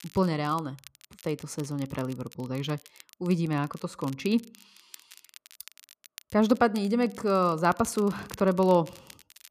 úplne reálne v tejto sezóne pre Liverpool. Takže uvidíme, ako to skončí. Každopádně ideme k zápasu, ktoré bolo